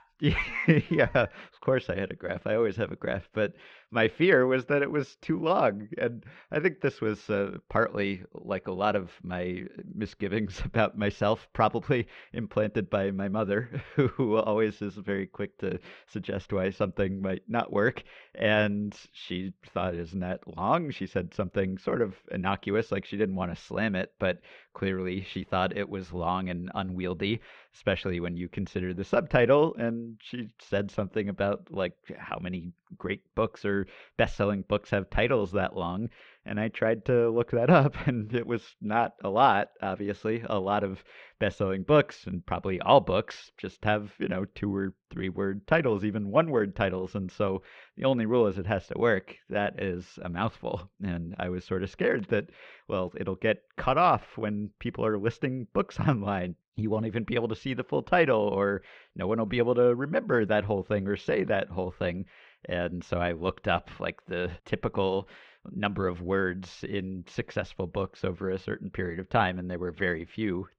Yeah, of course I had a graph. I always have a graph, but my fear was that it was too long, and I think this was uh, partly like a lot of my misgivings about myself, probably implanted by my mother, who always is very quick to suggest why something might not work. And she thought, "Isn't that long?" She said something sort of innocuous, like she didn't want to slam it, but clearly she thought it was long and unwieldy, especially when you consider the subtitle and. She said something about like how many. Great books or best selling books have titles that long. And I tried to look that up, and it was not a lot, obviously. A lot of best selling books, and probably all books, just have, you know, two or three word titles, even one word titles. And so the only rule is it has to work. That is a mouthful. And I was sort of scared that, well, it'll get cut off when people are listing books online. You won't even be able to see the full title, or no one will be able to remember that whole thing or say that whole thing. And so I looked up like the typical number of words in successful books over a certain period of time, and there were very few